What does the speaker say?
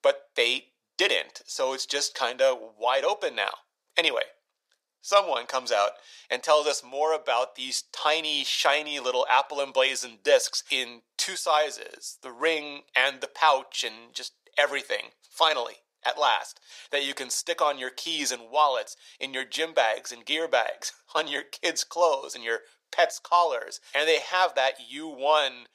But they didn't, so it's just kind of wide open now. Anyway, someone comes out and tells us more about these tiny, shiny little Apple emblazoned discs in two sizes the ring and the pouch and just everything, finally. At last, that you can stick on your keys and wallets, in your gym bags and gear bags, on your kids' clothes and your pets' collars. And they have that U1